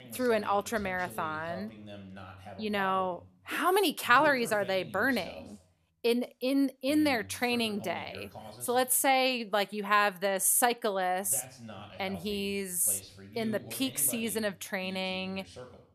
through an ultra marathon you know how many calories are they burning in in in their training day so let's say like you have this cyclist and he's in the peak season of training